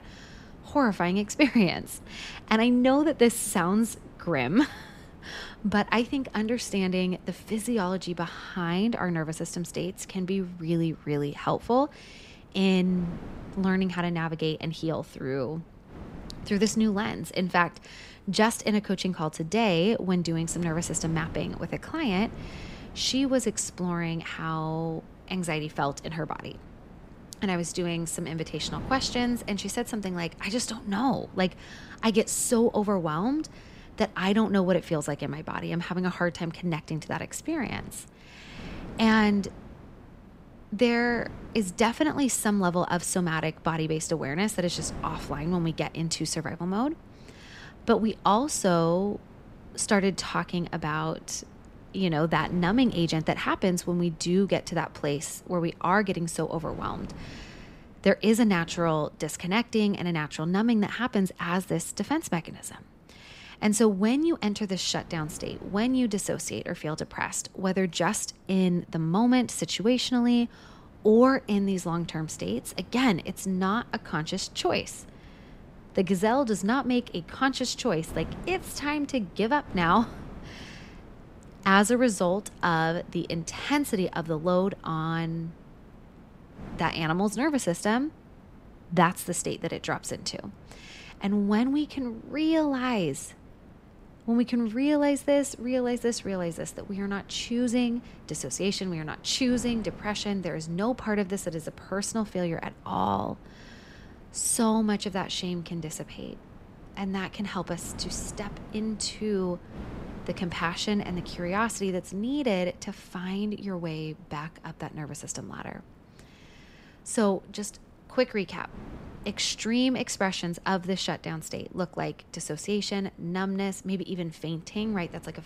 horrifying experience and i know that this sounds grim but i think understanding the physiology behind our nervous system states can be really really helpful in learning how to navigate and heal through through this new lens. In fact, just in a coaching call today when doing some nervous system mapping with a client, she was exploring how anxiety felt in her body. And I was doing some invitational questions and she said something like, "I just don't know. Like I get so overwhelmed that I don't know what it feels like in my body. I'm having a hard time connecting to that experience." And there is definitely some level of somatic body based awareness that is just offline when we get into survival mode. But we also started talking about, you know, that numbing agent that happens when we do get to that place where we are getting so overwhelmed. There is a natural disconnecting and a natural numbing that happens as this defense mechanism. And so when you enter the shutdown state, when you dissociate or feel depressed, whether just in the moment, situationally, or in these long term states, again, it's not a conscious choice. The gazelle does not make a conscious choice, like it's time to give up now. As a result of the intensity of the load on that animal's nervous system, that's the state that it drops into. And when we can realize when we can realize this, realize this, realize this that we are not choosing dissociation, we are not choosing depression, there is no part of this that is a personal failure at all. So much of that shame can dissipate. And that can help us to step into the compassion and the curiosity that's needed to find your way back up that nervous system ladder. So, just quick recap. Extreme expressions of the shutdown state look like dissociation, numbness, maybe even fainting, right? That's like a